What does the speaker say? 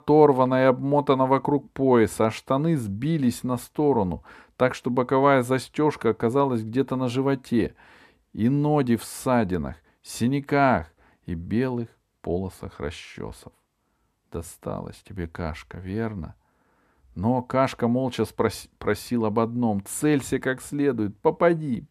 и обмотана вокруг пояса, а штаны сбились на сторону, так что боковая застежка оказалась где-то на животе, и ноги в ссадинах, синяках и белых полосах расчесов. Досталась тебе кашка, верно? Но Кашка молча спросила об одном. «Целься как следует! Попади!